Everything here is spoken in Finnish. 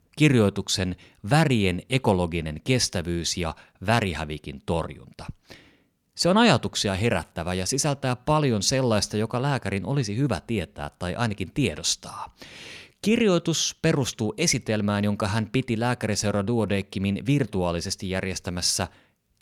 kirjoituksen Värien ekologinen kestävyys ja värihävikin torjunta. Se on ajatuksia herättävä ja sisältää paljon sellaista, joka lääkärin olisi hyvä tietää tai ainakin tiedostaa. Kirjoitus perustuu esitelmään, jonka hän piti lääkäriseura Duodeckimin virtuaalisesti järjestämässä